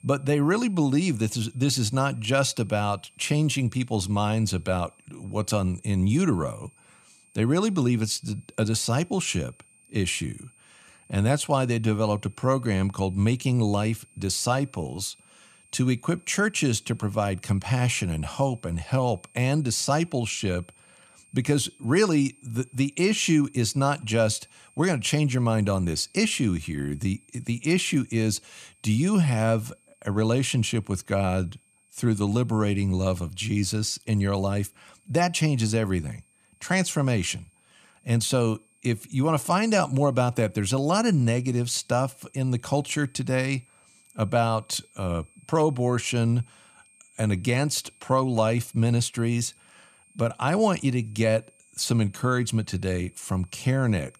But they really believe that this is not just about changing people's minds about what's on in utero. They really believe it's a discipleship issue. And that's why they developed a program called Making Life Disciples to equip churches to provide compassion and hope and help and discipleship. Because really, the, the issue is not just we're going to change your mind on this issue here. The the issue is: do you have a relationship with God through the liberating love of Jesus in your life? That changes everything. Transformation. And so if you want to find out more about that, there's a lot of negative stuff in the culture today about uh, pro abortion and against pro life ministries. But I want you to get some encouragement today from CareNet.